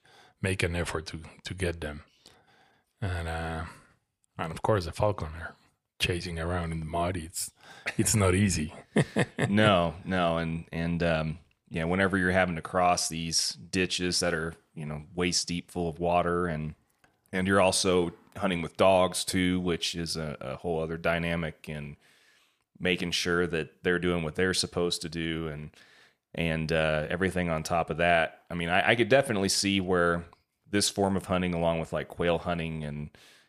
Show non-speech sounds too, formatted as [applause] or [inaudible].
make an effort to to get them and uh and of course the falcon are chasing around in the mud it's it's not easy [laughs] no no and and um yeah whenever you're having to cross these ditches that are you know waist deep full of water and and you're also hunting with dogs too which is a, a whole other dynamic and making sure that they're doing what they're supposed to do and and uh, everything on top of that. I mean, I, I could definitely see where this form of hunting, along with like quail hunting, and